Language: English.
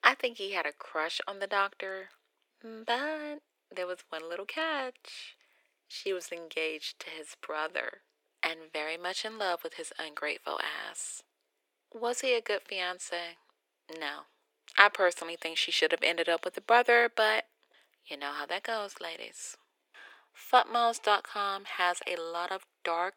I think he had a crush on the doctor, but there was one little catch. She was engaged to his brother and very much in love with his ungrateful ass. Was he a good fiance? No. I personally think she should have ended up with a brother, but you know how that goes, ladies. Futmos.com has a lot of dark